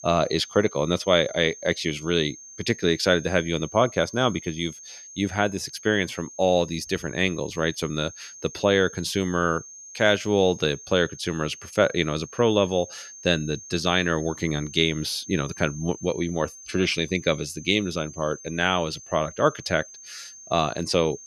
uh, is critical and that's why I actually was really particularly excited to have you on the podcast now because you've you've had this experience from all these different angles right from so the the player consumer casual the player consumer as a profe- you know as a pro level then the designer working on games you know the kind of w- what we more traditionally think of as the game design part and now as a product architect uh, and so